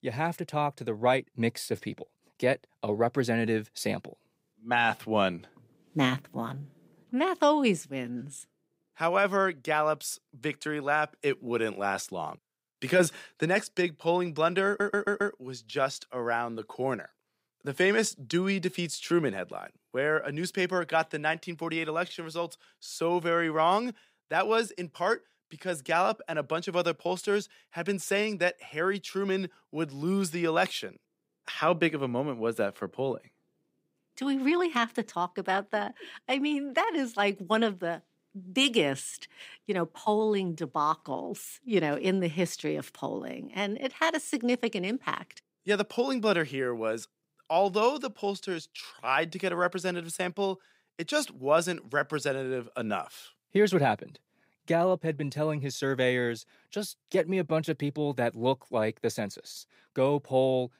you have to talk to the right mix of people. get a representative sample. math one. math one. math always wins. However, Gallup's victory lap, it wouldn't last long. Because the next big polling blunder was just around the corner. The famous Dewey defeats Truman headline, where a newspaper got the 1948 election results so very wrong. That was in part because Gallup and a bunch of other pollsters had been saying that Harry Truman would lose the election. How big of a moment was that for polling? Do we really have to talk about that? I mean, that is like one of the Biggest, you know, polling debacles, you know, in the history of polling, and it had a significant impact. Yeah, the polling blunder here was, although the pollsters tried to get a representative sample, it just wasn't representative enough. Here's what happened: Gallup had been telling his surveyors, "Just get me a bunch of people that look like the census. Go poll